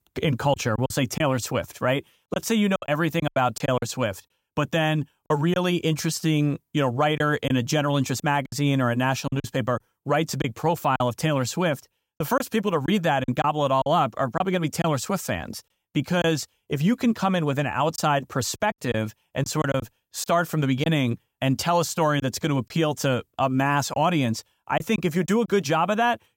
in culture we'll say taylor swift right let's say you know everything about taylor swift but then a really interesting you know writer in a general interest magazine or a national newspaper writes a big profile of taylor swift the first people to read that and gobble it all up are probably going to be taylor swift fans because if you can come in with an outside perspective and sort of start from the beginning and tell a story that's going to appeal to a mass audience, I think if you do a good job of that,